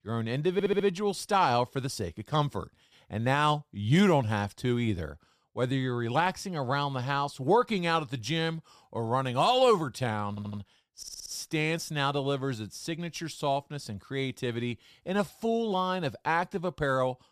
your own individual style for the sake of comfort. And now you don't have to either. Whether you're relaxing around the house, working out at the gym, or running all over town, Stance now delivers its signature softness and creativity in a full line of active apparel